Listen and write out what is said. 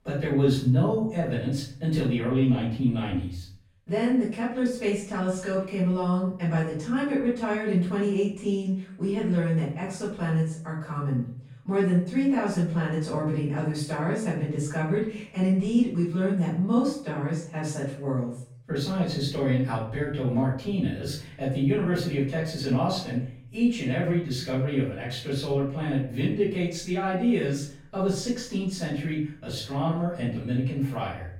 but there was no evidence until the early 1990s. Then the Kepler Space Telescope came along, and by the time it retired in 2018, we had learned that exoplanets are common. More than 3,000 planets orbiting other stars have been discovered, and indeed, we've learned that most stars have such worlds. For science historian Alberto Martinez at the University of Texas in Austin, each and every discovery of an extrasolar planet vindicates the ideas of a 16th century astronomer and Dominican friar.